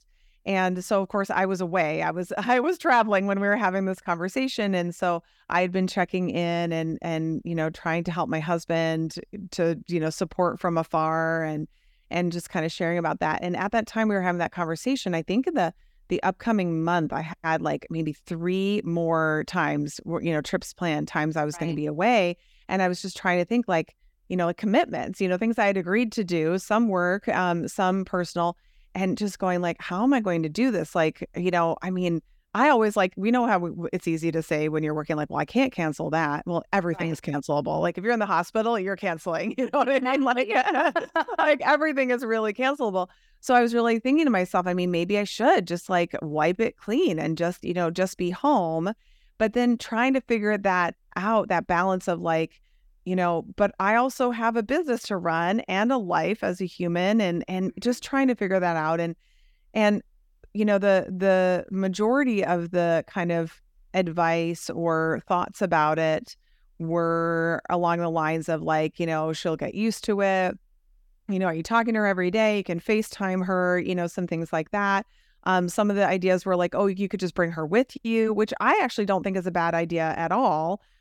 and so, of course, I was away. I was I was traveling when we were having this conversation. And so, I had been checking in and and you know trying to help my husband to you know support from afar and and just kind of sharing about that. And at that time, we were having that conversation. I think the the upcoming month, I had like maybe three more times you know trips planned, times I was right. going to be away. And I was just trying to think like you know like commitments, you know things I had agreed to do, some work, um, some personal and just going like how am i going to do this like you know i mean i always like we know how we, it's easy to say when you're working like well i can't cancel that well everything right. is cancelable like if you're in the hospital you're canceling you know what i mean and I'm like yeah like everything is really cancelable so i was really thinking to myself i mean maybe i should just like wipe it clean and just you know just be home but then trying to figure that out that balance of like you know, but I also have a business to run and a life as a human, and and just trying to figure that out. And and you know, the the majority of the kind of advice or thoughts about it were along the lines of like, you know, she'll get used to it. You know, are you talking to her every day? You can Facetime her. You know, some things like that. Um, some of the ideas were like, oh, you could just bring her with you, which I actually don't think is a bad idea at all.